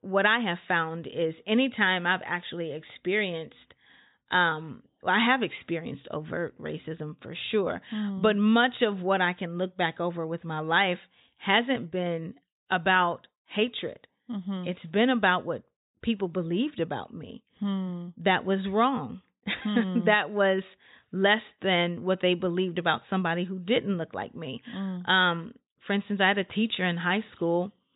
what I have found is anytime I've actually experienced um well, I have experienced overt racism for sure, mm-hmm. but much of what I can look back over with my life hasn't been about hatred. Mm-hmm. It's been about what people believed about me. Mm-hmm. That was wrong. Mm. that was less than what they believed about somebody who didn't look like me. Mm. Um, for instance, I had a teacher in high school